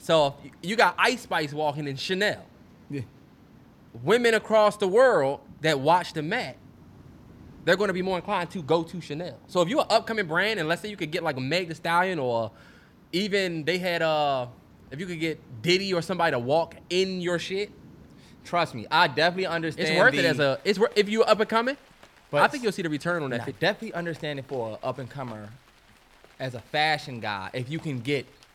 so if you got ice spice walking in chanel yeah. women across the world that watch the mat they're going to be more inclined to go to chanel so if you're an upcoming brand and let's say you could get like a meg Thee stallion or even they had a if you could get diddy or somebody to walk in your shit Trust me, I definitely understand. It's worth the, it as a it's wor- if you're up and coming, but I think you'll see the return on that. Definitely understand it for an up-and-comer as a fashion guy, if you can get